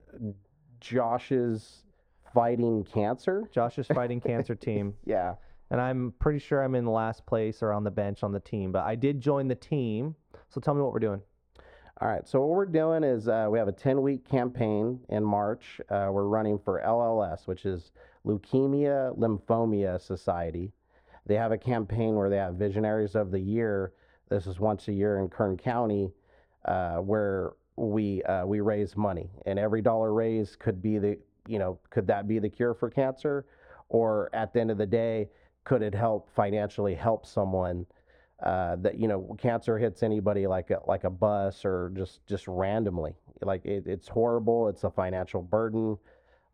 Josh's Fighting Cancer. Josh's Fighting Cancer team. yeah. And I'm pretty sure I'm in last place or on the bench on the team, but I did join the team. So tell me what we're doing. All right. So what we're doing is uh, we have a ten-week campaign in March. Uh, we're running for LLS, which is Leukemia Lymphoma Society. They have a campaign where they have Visionaries of the Year. This is once a year in Kern County, uh, where we uh, we raise money, and every dollar raised could be the you know could that be the cure for cancer, or at the end of the day, could it help financially help someone? Uh, that you know, cancer hits anybody like a, like a bus or just just randomly. Like it, it's horrible. It's a financial burden.